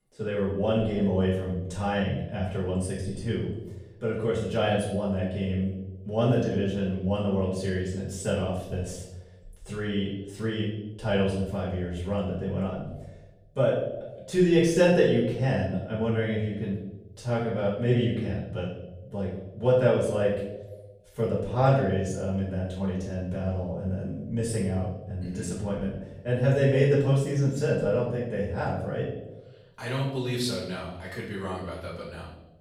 so they were one game away from tying after 162 but of course the giants won that game won the division won the world series and it set off this three three titles in five years run that they went on but to the extent that you can i'm wondering if you can talk about maybe you can't but like what that was like for the padres um, in that 2010 battle and then missing out and the mm-hmm. disappointment and have they made the postseason since i don't think they have right i don't believe so no i could be wrong about that but no